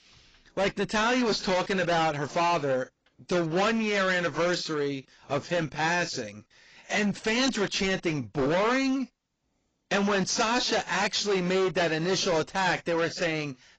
Like, Natalia was talking about her father, the one year anniversary of him passing, and fans were chanting, boring. And when Sasha actually made that initial attack, they were saying,